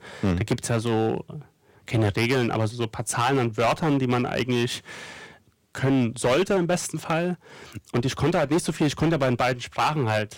Da gibt es ja so keine Regeln, aber so ein paar Zahlen an Wörtern, die man eigentlich. Können sollte im besten Fall. Und ich konnte halt nicht so viel, ich konnte aber bei beiden Sprachen halt